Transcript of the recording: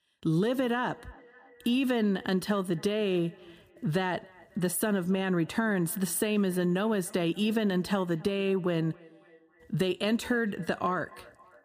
live it up even until the day that the Son of Man returns, the same as in Noah's day, even until the day when they entered the ark,